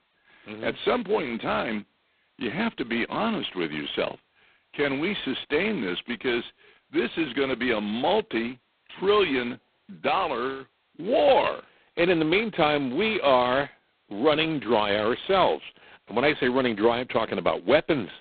Mm-hmm. At some point in time, you have to be honest with yourself. Can we sustain this? Because this is going to be a multi trillion dollar war. And in the meantime, we are running dry ourselves. And when I say running dry, I'm talking about weapons.